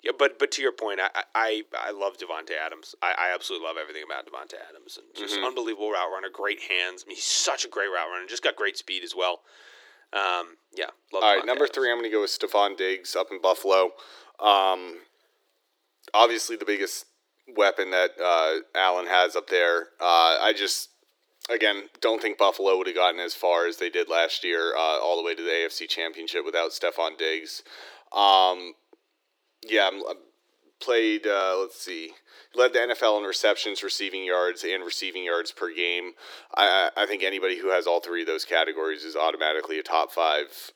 yeah, but but to your point, I, I, I love Devonte Adams. I, I absolutely love everything about Devonte Adams and just mm-hmm. unbelievable route runner, great hands. I mean, he's such a great route runner. Just got great speed as well. Um, yeah, love all Devontae right. Number Adams. three, I'm going to go with Stephon Diggs up in Buffalo. Um, obviously, the biggest weapon that uh, Allen has up there. Uh, I just again don't think Buffalo would have gotten as far as they did last year, uh, all the way to the AFC Championship without Stephon Diggs. Um, yeah, I'm, I'm played. Uh, let's see, led the NFL in receptions, receiving yards, and receiving yards per game. I I think anybody who has all three of those categories is automatically a top five